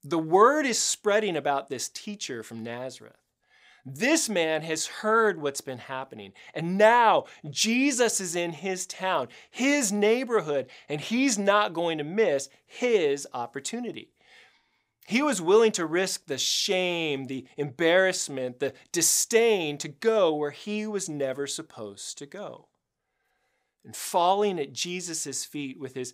the word is spreading about this teacher from nazareth this man has heard what's been happening, and now Jesus is in his town, his neighborhood, and he's not going to miss his opportunity. He was willing to risk the shame, the embarrassment, the disdain to go where he was never supposed to go. And falling at Jesus' feet with his